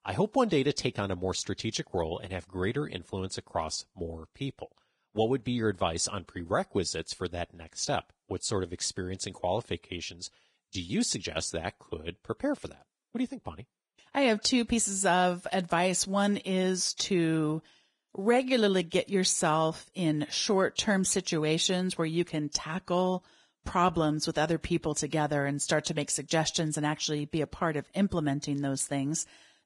I hope one day to take on a more strategic role and have greater influence across more people. What would be your advice on prerequisites for that next step? What sort of experience and qualifications do you suggest that could prepare for that? What do you think, Bonnie? I have two pieces of advice. One is to regularly get yourself in short term situations where you can tackle problems with other people together and start to make suggestions and actually be a part of implementing those things.